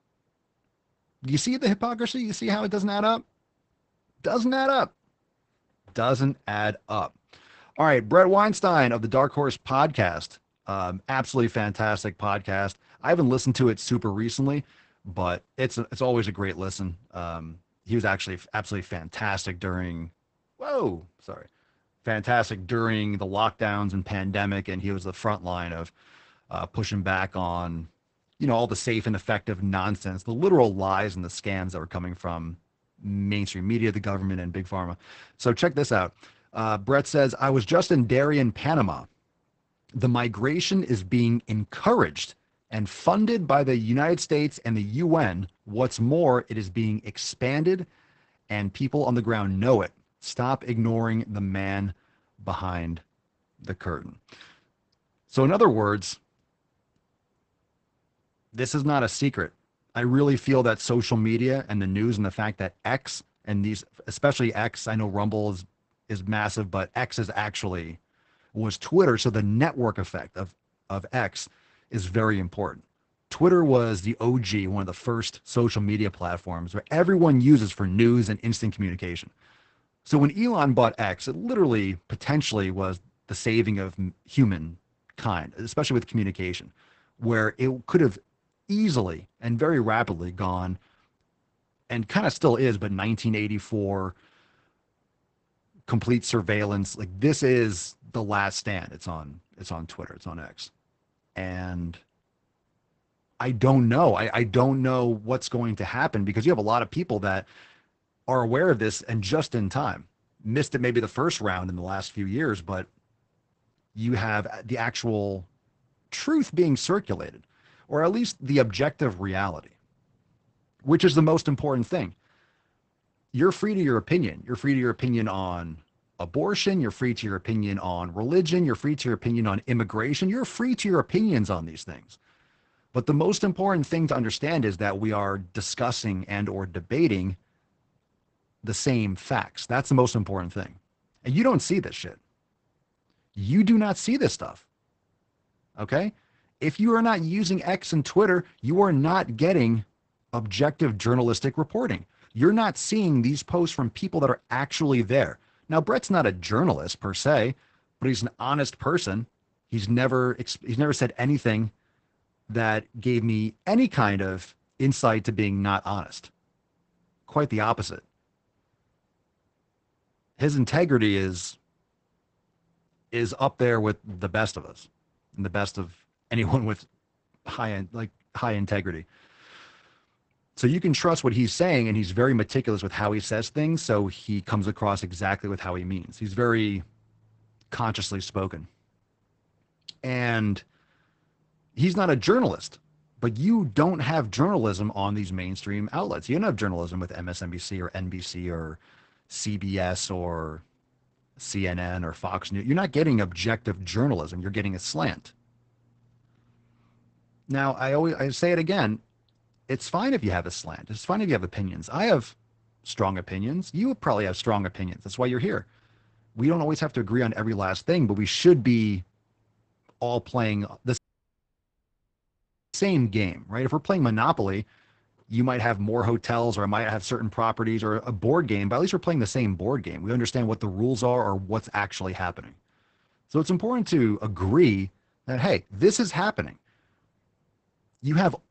Do you see the hypocrisy? You see how it doesn't add up? Doesn't add up. Doesn't add up. All right, Brett Weinstein of the Dark Horse podcast, um, absolutely fantastic podcast. I haven't listened to it super recently, but it's a, it's always a great listen. Um, he was actually absolutely fantastic during, whoa, sorry, fantastic during the lockdowns and pandemic, and he was the front line of uh, pushing back on, you know, all the safe and effective nonsense, the literal lies and the scams that were coming from mainstream media, the government, and big pharma. So check this out. Uh, Brett says, I was just in Darien, Panama. The migration is being encouraged and funded by the United States and the UN. What's more, it is being expanded and people on the ground know it. Stop ignoring the man behind the curtain. So, in other words, this is not a secret. I really feel that social media and the news and the fact that X and these, especially X, I know Rumble is is massive but x is actually was twitter so the network effect of, of x is very important twitter was the og one of the first social media platforms where everyone uses for news and instant communication so when elon bought x it literally potentially was the saving of humankind especially with communication where it could have easily and very rapidly gone and kind of still is but 1984 complete surveillance like this is the last stand it's on it's on twitter it's on x and i don't know I, I don't know what's going to happen because you have a lot of people that are aware of this and just in time missed it maybe the first round in the last few years but you have the actual truth being circulated or at least the objective reality which is the most important thing you're free to your opinion. You're free to your opinion on abortion. You're free to your opinion on religion. You're free to your opinion on immigration. You're free to your opinions on these things. But the most important thing to understand is that we are discussing and/or debating the same facts. That's the most important thing. And you don't see this shit. You do not see this stuff. Okay? If you are not using X and Twitter, you are not getting objective journalistic reporting. You're not seeing these posts from people that are actually there. Now Brett's not a journalist per se, but he's an honest person. He's never he's never said anything that gave me any kind of insight to being not honest. Quite the opposite. His integrity is is up there with the best of us, and the best of anyone with high end like high integrity so you can trust what he's saying and he's very meticulous with how he says things so he comes across exactly with how he means he's very consciously spoken and he's not a journalist but you don't have journalism on these mainstream outlets you don't have journalism with msnbc or nbc or cbs or cnn or fox news you're not getting objective journalism you're getting a slant now i always i say it again it's fine if you have a slant. It's fine if you have opinions. I have strong opinions. You probably have strong opinions. That's why you're here. We don't always have to agree on every last thing, but we should be all playing the same game, right? If we're playing Monopoly, you might have more hotels or I might have certain properties or a board game, but at least we're playing the same board game. We understand what the rules are or what's actually happening. So it's important to agree that, hey, this is happening. You have